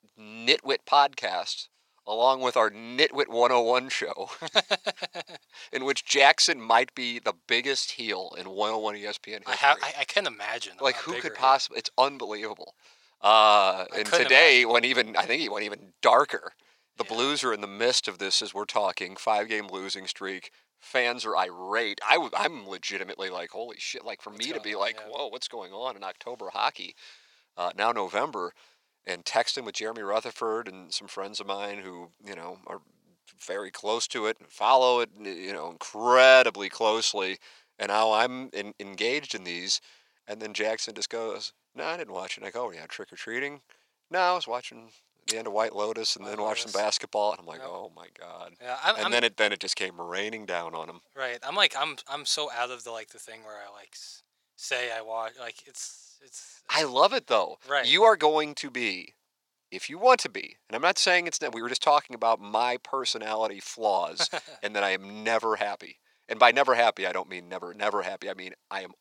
nitwit podcast along with our nitwit 101 show in which jackson might be the biggest heel in 101 espn history. i, ha- I can't imagine like who bigger. could possibly it's unbelievable uh, and today imagine. when even i think he went even darker the yeah. Blues are in the midst of this as we're talking. Five-game losing streak. Fans are irate. I w- I'm legitimately like, holy shit, like for what's me to be on, like, yeah. whoa, what's going on in October hockey? Uh, now November. And texting with Jeremy Rutherford and some friends of mine who, you know, are very close to it and follow it, you know, incredibly closely. And now I'm in- engaged in these. And then Jackson just goes, no, I didn't watch it. And I like, go, oh, yeah, trick-or-treating? No, I was watching the end of white lotus and white then watch some basketball and I'm like yep. oh my god yeah, I'm, and I'm, then it then it just came raining down on him right i'm like i'm i'm so out of the like the thing where i like say i watch like it's, it's it's i love it though Right. you are going to be if you want to be and i'm not saying it's that we were just talking about my personality flaws and that i am never happy and by never happy i don't mean never never happy i mean i am